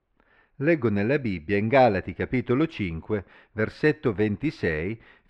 Leggo nella Bibbia in Galati capitolo 5, versetto 26